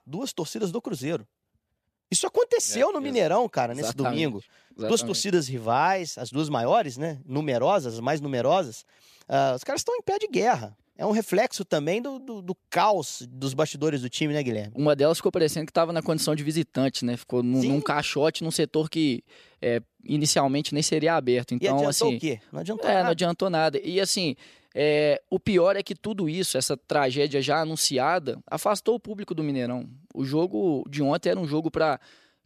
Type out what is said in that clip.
duas torcidas do Cruzeiro. Isso aconteceu é, no exatamente. Mineirão, cara, nesse exatamente. domingo. Exatamente. Duas torcidas rivais, as duas maiores, né? Numerosas, as mais numerosas, ah, os caras estão em pé de guerra. É um reflexo também do, do, do caos dos bastidores do time, né, Guilherme? Uma delas ficou parecendo que estava na condição de visitante, né? Ficou n- num caixote num setor que é, inicialmente nem seria aberto. Então, e assim. O quê? Não adiantou é, nada. Não adiantou nada. E, assim, é, o pior é que tudo isso, essa tragédia já anunciada, afastou o público do Mineirão. O jogo de ontem era um jogo para.